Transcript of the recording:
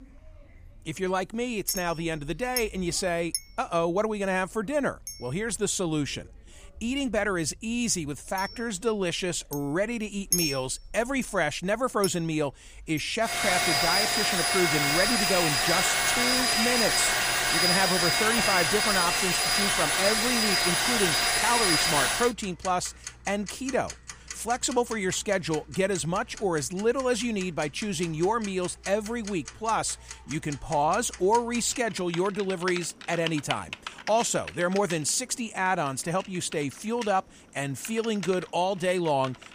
If you're like me, it's now the end of the day and you say, uh oh, what are we going to have for dinner? Well, here's the solution. Eating better is easy with factors, delicious, ready to eat meals. Every fresh, never frozen meal is chef crafted, dietitian approved, and ready to go in just two minutes. You're going to have over 35 different options to choose from every week, including Calorie Smart, Protein Plus, and Keto. Flexible for your schedule, get as much or as little as you need by choosing your meals every week. Plus, you can pause or reschedule your deliveries at any time. Also, there are more than 60 add ons to help you stay fueled up and feeling good all day long.